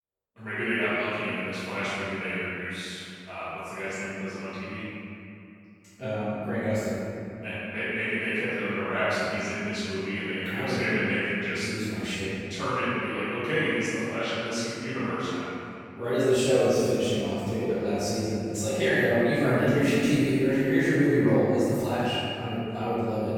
Or maybe they got lucky. And in this flash movie, they introduce, uh, what's the guy's name? That does it on TV? Um, Grant Gustin. Yeah, maybe they kept it under wraps, and he's in this movie, and they introduce him, and they can just lose my shit, turn it, and be like, okay, he's the Flash in this universe now. Right as the show is finishing off, too, their last season, it's like, here you go, you've earned it. Here's your TV, here's your, here's your movie role as the Flash. I would, I would love it.